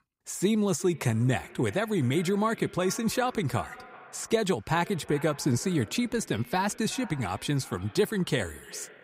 seamlessly connect with every major marketplace and shopping cart. Schedule package pickups and see your cheapest and fastest shipping options from different carriers.